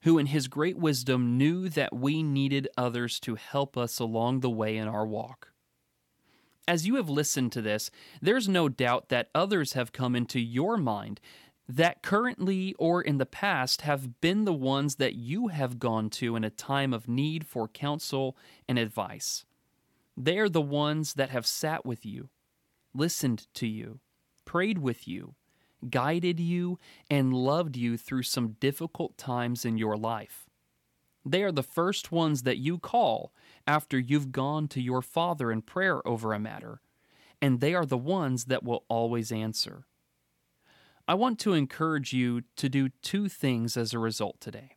Who in his great wisdom knew that we needed others to help us along the way in our walk. As you have listened to this, there's no doubt that others have come into your mind that currently or in the past have been the ones that you have gone to in a time of need for counsel and advice. They are the ones that have sat with you, listened to you, prayed with you. Guided you and loved you through some difficult times in your life. They are the first ones that you call after you've gone to your Father in prayer over a matter, and they are the ones that will always answer. I want to encourage you to do two things as a result today.